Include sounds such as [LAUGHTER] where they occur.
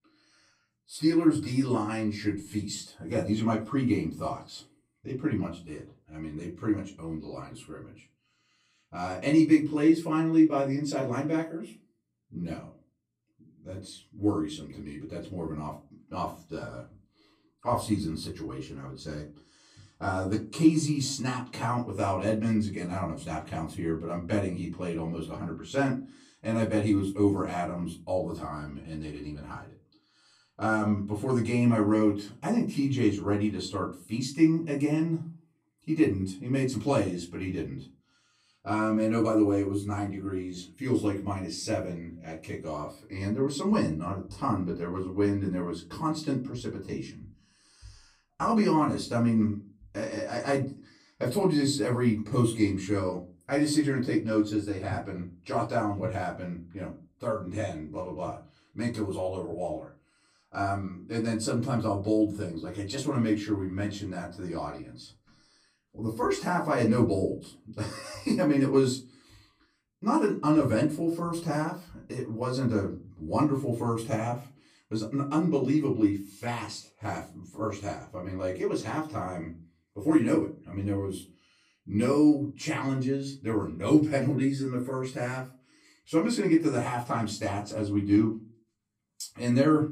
Steelers D line should feast again. These are my pregame thoughts they pretty much did i mean they pretty much owned the line of scrimmage uh, any big plays finally by the inside linebackers no that's worrisome to me but that's more of an off, off the off-season situation i would say uh, the KZ snap count without edmonds again i don't have snap counts here but i'm betting he played almost 100% and i bet he was over adams all the time and they didn't even hide it um, before the game, I wrote, "I think TJ's ready to start feasting again." He didn't. He made some plays, but he didn't. Um, and oh, by the way, it was nine degrees. Feels like minus seven at kickoff, and there was some wind—not a ton, but there was wind—and there was constant precipitation. I'll be honest. I mean, I—I've I, I, told you this every post-game show. I just sit here and take notes as they happen, jot down what happened. You know, third and ten, blah blah blah. Minka was all over Waller. Um, and then sometimes I'll bold things like I just want to make sure we mention that to the audience. Well, the first half, I had no bolds. [LAUGHS] I mean, it was not an uneventful first half. It wasn't a wonderful first half. It was an unbelievably fast half, first half. I mean, like it was halftime before you know it. I mean, there was no challenges, there were no penalties in the first half. So I'm just going to get to the halftime stats as we do. And they're,